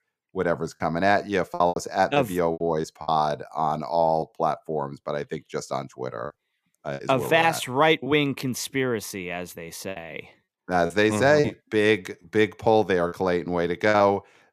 whatever's coming at you follow us at of, the vo boys pod on all platforms but i think just on twitter uh, is a vast right wing conspiracy as they say as they mm-hmm. say big big pull there clayton way to go